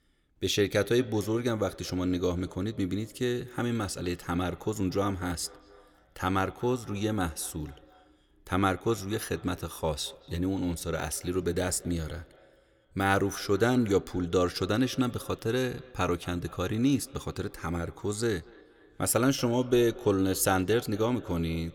به شرکت های بزرگم وقتی شما نگاه میکنید میبینید که همین مسئله تمرکز اونجا هم هست تمرکز روی محصول تمرکز روی خدمت خاص یعنی اون عنصر اصلی رو به دست میارن معروف شدن یا پولدار شدنش نه به خاطر پراکنده نیست به خاطر تمرکزه مثلا شما به کلن سندرز نگاه